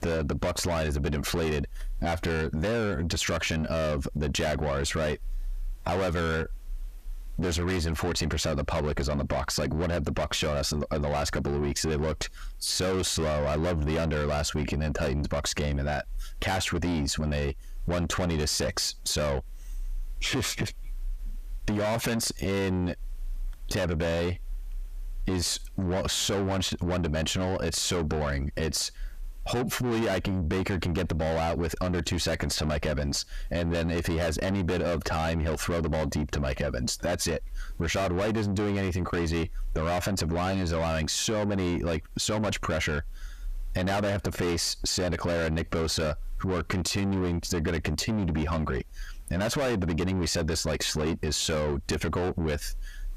the the Bucks line is a bit inflated after their destruction of the Jaguars. Right. However there's a reason 14% of the public is on the bucks like what have the bucks shown us in the, in the last couple of weeks they looked so slow i loved the under last week and then titans bucks game and that cashed with ease when they won 20 to 6 so the offense in tampa bay is so one-dimensional it's so boring it's hopefully i can baker can get the ball out with under two seconds to mike evans and then if he has any bit of time he'll throw the ball deep to mike evans that's it rashad white isn't doing anything crazy their offensive line is allowing so many like so much pressure and now they have to face santa clara and nick bosa who are continuing they're going to continue to be hungry and that's why at the beginning we said this like slate is so difficult with